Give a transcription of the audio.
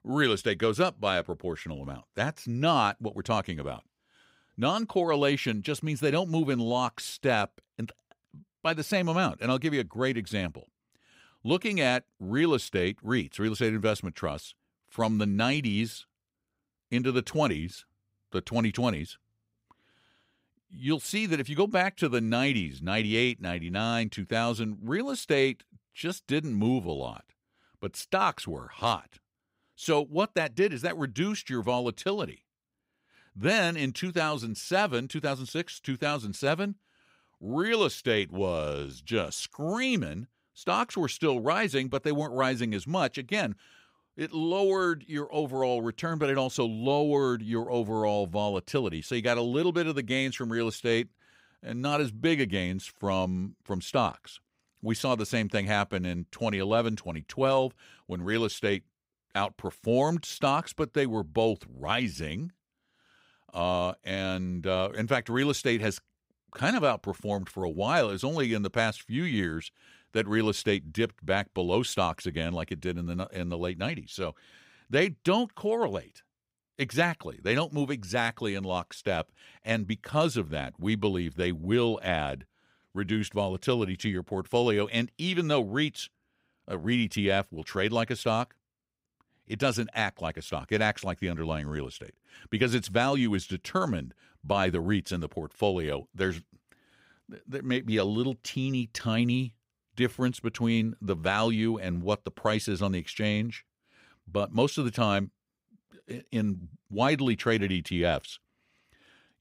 real estate goes up by a proportional amount that's not what we're talking about Non correlation just means they don't move in lockstep and th- by the same amount. And I'll give you a great example. Looking at real estate REITs, real estate investment trusts, from the 90s into the 20s, the 2020s, you'll see that if you go back to the 90s, 98, 99, 2000, real estate just didn't move a lot, but stocks were hot. So, what that did is that reduced your volatility. Then in 2007, 2006, 2007, real estate was just screaming. Stocks were still rising, but they weren't rising as much. Again, it lowered your overall return, but it also lowered your overall volatility. So you got a little bit of the gains from real estate and not as big a gains from, from stocks. We saw the same thing happen in 2011, 2012, when real estate outperformed stocks, but they were both rising. Uh, and uh, in fact, real estate has kind of outperformed for a while. It's only in the past few years that real estate dipped back below stocks again, like it did in the in the late nineties. So they don't correlate exactly; they don't move exactly in lockstep. And because of that, we believe they will add reduced volatility to your portfolio. And even though REITs, uh, REIT ETF, will trade like a stock it doesn't act like a stock it acts like the underlying real estate because its value is determined by the reits in the portfolio there's there may be a little teeny tiny difference between the value and what the price is on the exchange but most of the time in widely traded etfs